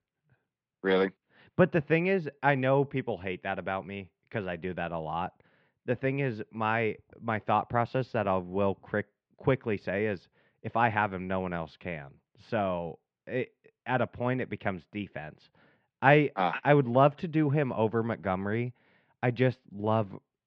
Really? But the thing is, I know people hate that about me because I do that a lot. The thing is my my thought process that I will quick quickly say is if I have him no one else can. So it, at a point it becomes defense. I I would love to do him over Montgomery. I just love